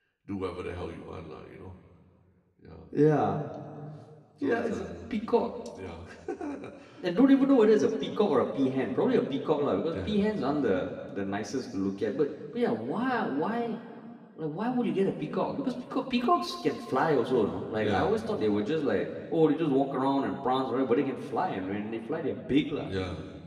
do whatever the hell you want like, You know, yeah, yeah, so yeah. It's, it's a, a peacock, yeah, and don't even know whether it's a peacock or a peahen. Probably a peacock like, because yeah. peahens aren't the the nicest to look at. But but yeah, why why? Like why would you get a peacock? Because peacock, peacocks can fly also, know? Like yeah. I always thought they were just like, Oh, they just walk around and prance, right? But they can fly I and mean, when they fly they're big. La. Yeah.